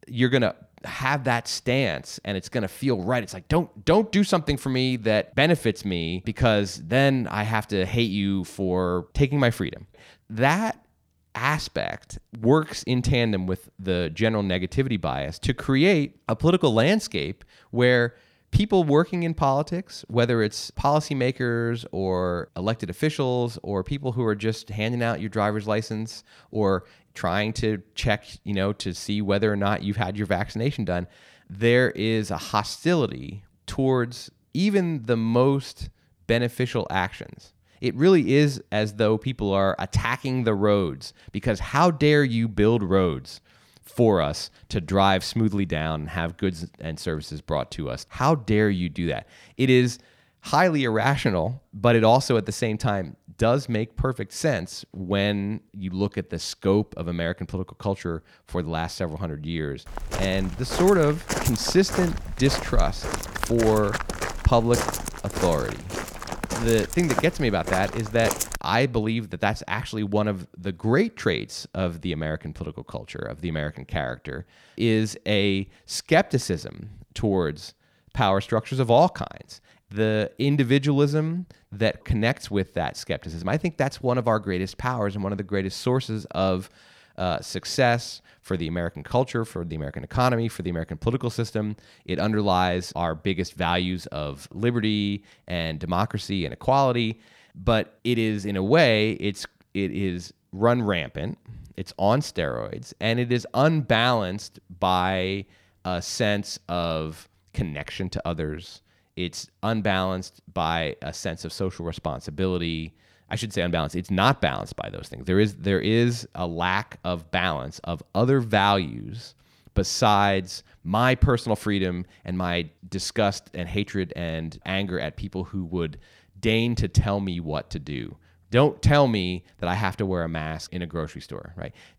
you're going to have that stance and it's going to feel right. It's like don't don't do something for me that benefits me because then I have to hate you for taking my freedom. That Aspect works in tandem with the general negativity bias to create a political landscape where people working in politics, whether it's policymakers or elected officials or people who are just handing out your driver's license or trying to check, you know, to see whether or not you've had your vaccination done, there is a hostility towards even the most beneficial actions. It really is as though people are attacking the roads because how dare you build roads for us to drive smoothly down and have goods and services brought to us? How dare you do that? It is highly irrational, but it also at the same time does make perfect sense when you look at the scope of American political culture for the last several hundred years and the sort of consistent distrust for public authority. The thing that gets me about that is that I believe that that's actually one of the great traits of the American political culture, of the American character, is a skepticism towards power structures of all kinds. The individualism that connects with that skepticism. I think that's one of our greatest powers and one of the greatest sources of. Uh, success for the american culture for the american economy for the american political system it underlies our biggest values of liberty and democracy and equality but it is in a way it's it is run rampant it's on steroids and it is unbalanced by a sense of connection to others it's unbalanced by a sense of social responsibility I should say unbalanced. It's not balanced by those things. There is there is a lack of balance of other values besides my personal freedom and my disgust and hatred and anger at people who would deign to tell me what to do. Don't tell me that I have to wear a mask in a grocery store, right?